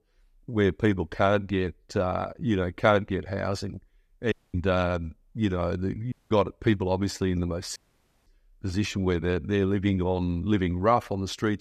where people can't get, uh, you know, can't get housing, and um, you know, the, you've got people obviously in the most serious position where they're, they're living on living rough on the